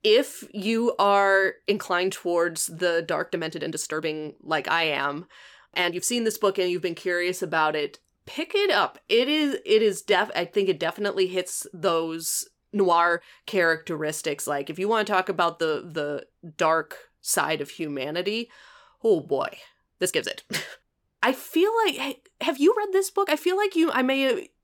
if you are inclined towards the dark, demented and disturbing like I am, and you've seen this book and you've been curious about it pick it up it is it is def i think it definitely hits those noir characteristics like if you want to talk about the the dark side of humanity oh boy this gives it i feel like have you read this book i feel like you i may